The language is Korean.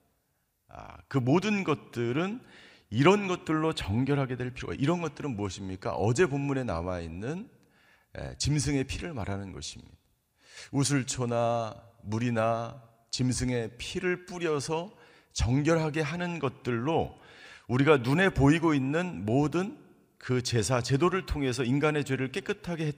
그 모든 것들은 이런 것들로 정결하게 될 필요가, 이런 것들은 무엇입니까? 어제 본문에 나와 있는 짐승의 피를 말하는 것입니다. 우술초나 물이나 짐승의 피를 뿌려서 정결하게 하는 것들로 우리가 눈에 보이고 있는 모든 그 제사, 제도를 통해서 인간의 죄를 깨끗하게